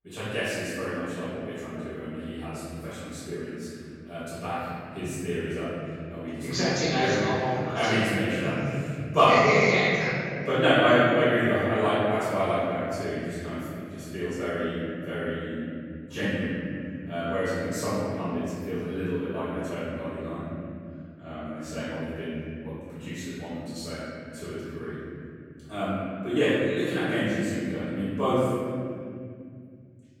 which I guess is very much like what we're trying to do. Only he has professional experience. Uh, to back his theories up, and we just except exactly. he knows a lot more than us, and we yeah. just make shit up. But yeah, exactly. Yeah. But no, I, I agree with you. I, th- I like that's what I like about him too. He just kind of it just feels very very genuine. Um, whereas I think some of the pundits, it feels a little bit like they're toeing the party line, um, and they're saying what they've been what the producers want them to say to a degree. Um, but yeah, looking at Genshin Sinclair, I mean both